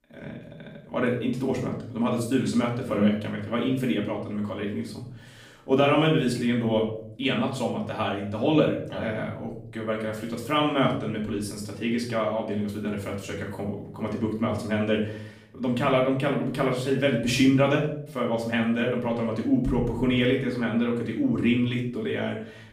var det inte ett årsmöte, men de hade ett styrelsemöte mm. förra veckan, jag var inför det jag pratade med Karl-Erik Nilsson. Och där har man ju bevisligen då enats om att det här inte håller. Mm. Eh, och verkar ha flyttat fram möten med polisens strategiska avdelning och så vidare för att försöka kom- komma till bukt med allt som händer. De kallar, de, kallar, de kallar sig väldigt bekymrade för vad som händer, de pratar om att det är oproportionerligt det som händer och att det är orimligt och det är